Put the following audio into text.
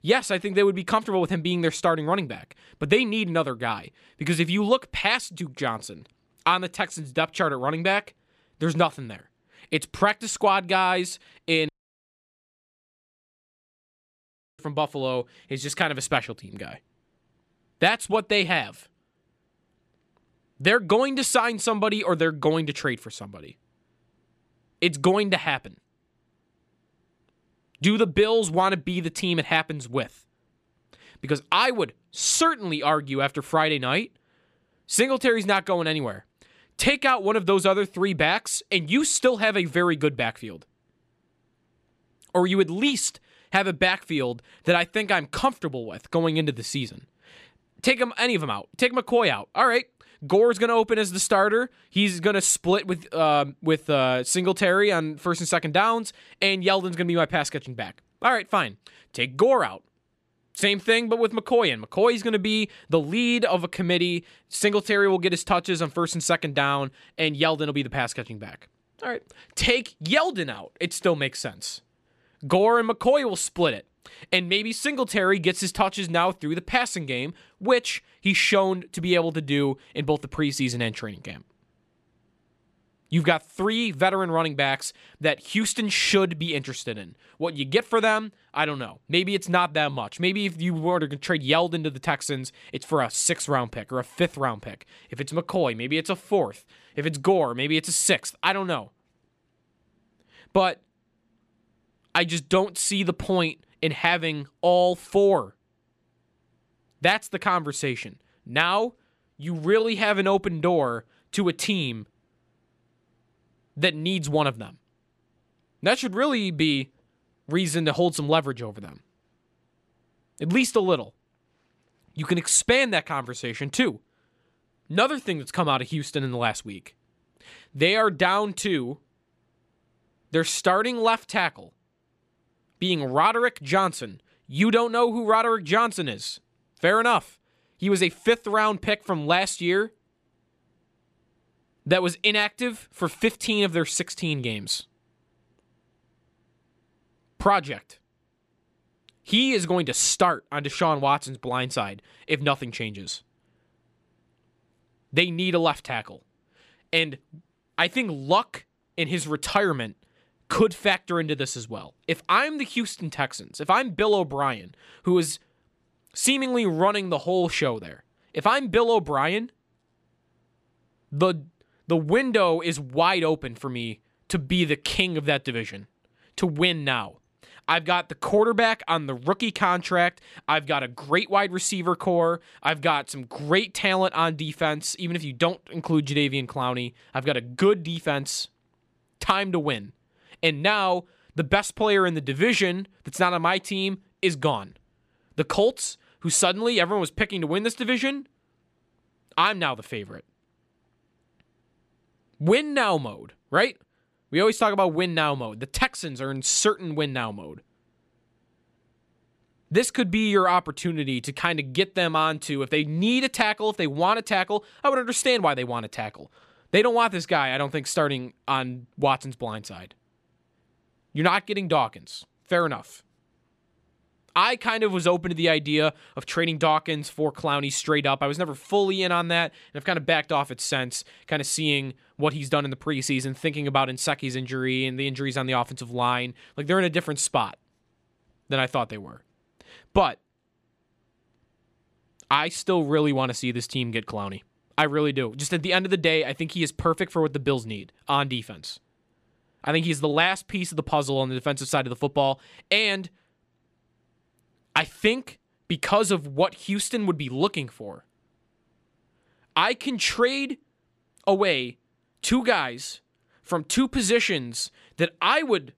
Yes, I think they would be comfortable with him being their starting running back. But they need another guy. Because if you look past Duke Johnson. On the Texans' depth chart at running back, there's nothing there. It's practice squad guys and from Buffalo is just kind of a special team guy. That's what they have. They're going to sign somebody or they're going to trade for somebody. It's going to happen. Do the Bills want to be the team it happens with? Because I would certainly argue after Friday night, Singletary's not going anywhere. Take out one of those other three backs, and you still have a very good backfield, or you at least have a backfield that I think I'm comfortable with going into the season. Take him, any of them out. Take McCoy out. All right, Gore's going to open as the starter. He's going to split with uh, with uh, Singletary on first and second downs, and Yeldon's going to be my pass catching back. All right, fine. Take Gore out. Same thing, but with McCoy. And McCoy's going to be the lead of a committee. Singletary will get his touches on first and second down, and Yeldon will be the pass catching back. All right. Take Yeldon out. It still makes sense. Gore and McCoy will split it. And maybe Singletary gets his touches now through the passing game, which he's shown to be able to do in both the preseason and training camp. You've got three veteran running backs that Houston should be interested in. What you get for them, I don't know. Maybe it's not that much. Maybe if you were to trade Yeldon into the Texans, it's for a sixth round pick or a fifth round pick. If it's McCoy, maybe it's a fourth. If it's Gore, maybe it's a sixth. I don't know. But I just don't see the point in having all four. That's the conversation. Now you really have an open door to a team that needs one of them that should really be reason to hold some leverage over them at least a little you can expand that conversation too another thing that's come out of Houston in the last week they are down to their starting left tackle being Roderick Johnson you don't know who Roderick Johnson is fair enough he was a fifth round pick from last year that was inactive for fifteen of their sixteen games. Project. He is going to start on Deshaun Watson's blind side if nothing changes. They need a left tackle. And I think luck in his retirement could factor into this as well. If I'm the Houston Texans, if I'm Bill O'Brien, who is seemingly running the whole show there, if I'm Bill O'Brien, the the window is wide open for me to be the king of that division, to win now. I've got the quarterback on the rookie contract. I've got a great wide receiver core. I've got some great talent on defense, even if you don't include Jadavian Clowney. I've got a good defense. Time to win. And now, the best player in the division that's not on my team is gone. The Colts, who suddenly everyone was picking to win this division, I'm now the favorite win now mode right we always talk about win now mode the texans are in certain win now mode this could be your opportunity to kind of get them onto if they need a tackle if they want a tackle i would understand why they want a tackle they don't want this guy i don't think starting on watson's blind side you're not getting dawkins fair enough I kind of was open to the idea of trading Dawkins for Clowney straight up. I was never fully in on that, and I've kind of backed off it since, kind of seeing what he's done in the preseason, thinking about Insecchi's injury and the injuries on the offensive line. Like they're in a different spot than I thought they were. But I still really want to see this team get Clowney. I really do. Just at the end of the day, I think he is perfect for what the Bills need on defense. I think he's the last piece of the puzzle on the defensive side of the football, and. I think because of what Houston would be looking for I can trade away two guys from two positions that I would